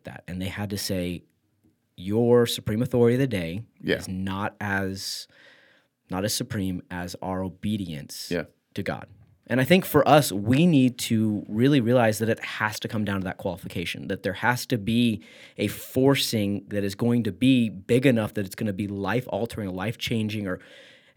that, and they had to say, "Your supreme authority of the day yeah. is not as not as supreme as our obedience yeah. to God." and i think for us we need to really realize that it has to come down to that qualification that there has to be a forcing that is going to be big enough that it's going to be life altering life changing or